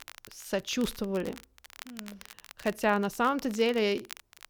сочувствовали. Mm. Хотя на самом-то деле,